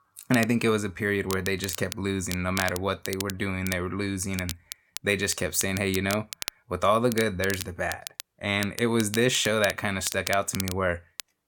And I think it was a period where they just kept losing no matter what they were doing, they were losing and they just kept saying, "Hey, you know, with all the good, there's the bad." And it was this show that kind of stuck out to me where,